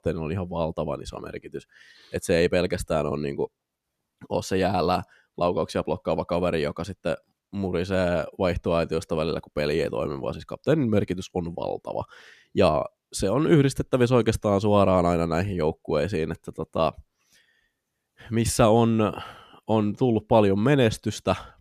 on ihan valtavan iso merkitys, että se ei pelkästään ole, niin kuin, ole se jäällä laukauksia blokkaava kaveri, joka sitten murisee vaihtoaitoista välillä, kun peli ei toimi, vaan siis kapteenin merkitys on valtava, ja se on yhdistettävissä oikeastaan suoraan aina näihin joukkueisiin, että tota, missä on on tullut paljon menestystä,